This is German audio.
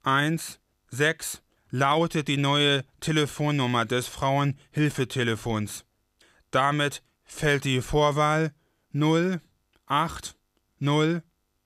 1 6 lautet die neue Telefonnummer des Frauenhilfetelefons. Damit fällt die Vorwahl 0 0,